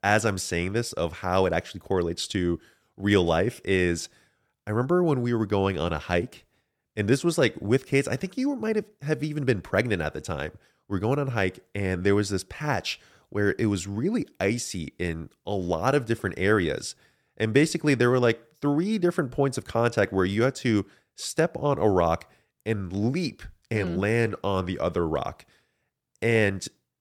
as I'm saying this of how it actually correlates to real life is I remember when we were going on a hike. And this was like with kids. I think you might have have even been pregnant at the time. We're going on a hike, and there was this patch where it was really icy in a lot of different areas. And basically, there were like three different points of contact where you had to step on a rock and leap and mm. land on the other rock. And